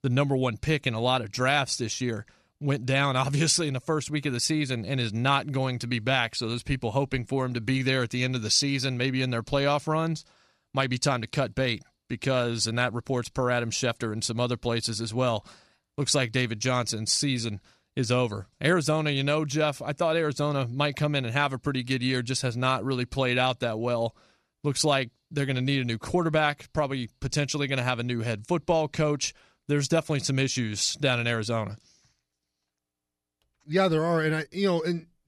the number one pick in a lot of drafts this year went down, obviously, in the first week of the season and is not going to be back. So, those people hoping for him to be there at the end of the season, maybe in their playoff runs, might be time to cut bait because, and that reports per Adam Schefter and some other places as well. Looks like David Johnson's season is over. Arizona, you know, Jeff, I thought Arizona might come in and have a pretty good year, just has not really played out that well. Looks like they're going to need a new quarterback, probably potentially going to have a new head football coach. There's definitely some issues down in Arizona. Yeah, there are. And I you know, and